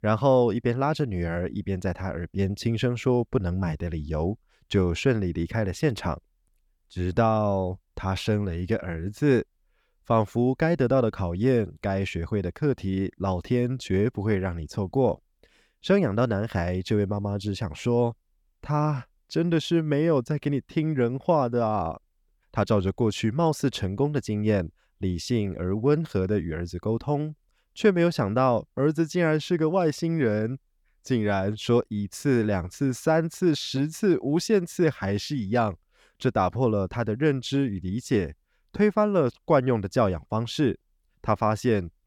然后一边拉着女儿，一边在她耳边轻声说不能买的理由，就顺利离开了现场。直到他生了一个儿子。仿佛该得到的考验，该学会的课题，老天绝不会让你错过。生养到男孩，这位妈妈只想说，他真的是没有在给你听人话的啊！他照着过去貌似成功的经验，理性而温和的与儿子沟通，却没有想到儿子竟然是个外星人，竟然说一次、两次、三次、十次、无限次还是一样，这打破了他的认知与理解。推翻了惯用的教养方式，他发现